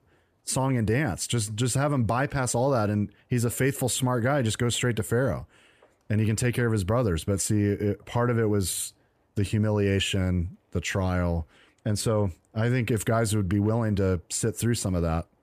song and dance just just have him bypass all that and he's a faithful smart guy just go straight to pharaoh and he can take care of his brothers but see it, part of it was the humiliation the trial and so, I think if guys would be willing to sit through some of that,